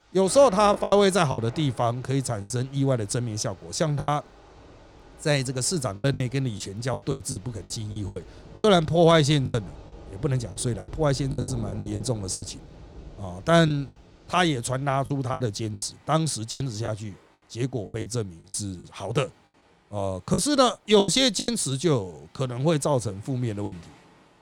有时候他发挥在好的地方，可以产生意外的正面效果。像他在这个市长任内跟李全教对峙，不肯进议会，虽然破坏宪政了，也不能讲虽然破坏宪政是蛮严重的事情啊，但他也传达出他的坚持。当时坚持下去，结果被证明是好的。呃，可是呢，有些坚持就可能会造成负面的问题。